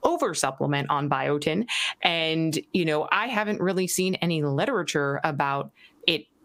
over supplement on biotin and you know i haven't really seen any literature about it